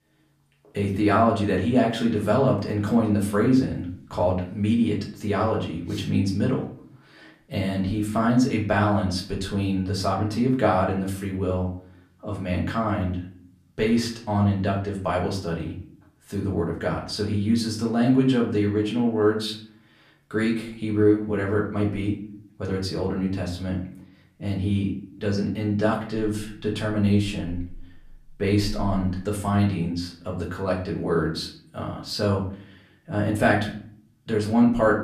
a theology that he actually developed and coined the phrase in, called mediate theology, which means middle. and he finds a balance between the sovereignty of god and the free will of mankind. Based on inductive Bible study through the Word of God. So he uses the language of the original words, Greek, Hebrew, whatever it might be, whether it's the Old or New Testament, and he does an inductive determination based on the findings of the collected words. Uh, so, uh, in fact, there's one part